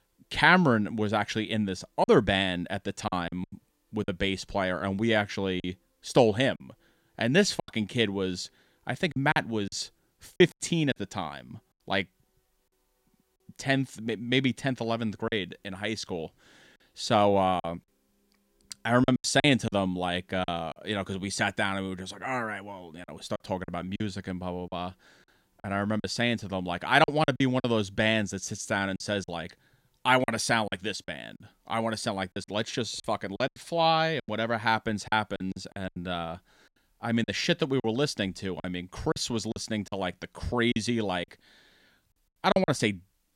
cameron was actually in this other band at the time with a bass player and we actually stole him and this fucking kid was I think Matt was 15 at the time, like 10th, maybe 10th, 11th grade in high school. So, uh, I remember saying to them, like, uh, you know, cause we sat down and we were just like, all right, well, you know, we start talking about music and blah, blah, blah. And I remember saying to them, like, I don't wanna be one of those bands that sits down and says, like, I wanna sound like this band. I wanna sound like this. Let's just fucking let it fly and whatever happens, happens. And, uh, I mean the shit that we were listening to, I mean Chris was listening to like the crazy like I don't want to say